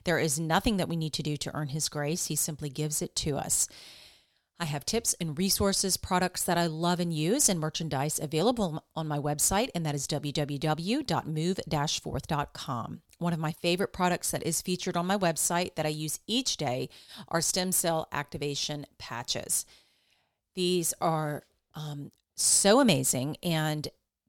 There is nothing that we need to do to earn his grace. He simply gives it to us. I have tips and resources, products that I love and use and merchandise available on my website and that is www.move-forth.com. One of my favorite products that is featured on my website that I use each day are stem cell activation patches. These are um, so amazing. And